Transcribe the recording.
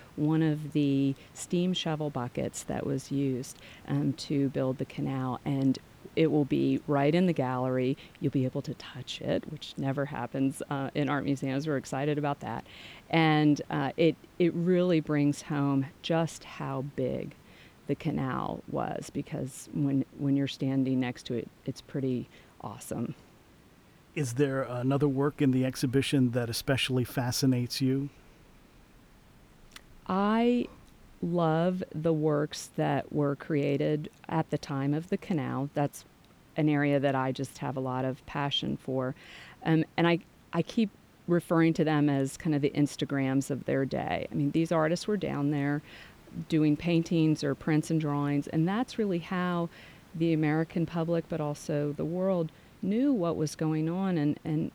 one of the steam shovel buckets that was used um, to build the canal and. It will be right in the gallery. You'll be able to touch it, which never happens uh, in art museums. We're excited about that. and uh, it it really brings home just how big the canal was because when when you're standing next to it, it's pretty awesome. Is there another work in the exhibition that especially fascinates you? I love the works that were created at the time of the canal. That's an area that I just have a lot of passion for. Um, and I I keep referring to them as kind of the Instagrams of their day. I mean these artists were down there doing paintings or prints and drawings and that's really how the American public but also the world knew what was going on and and,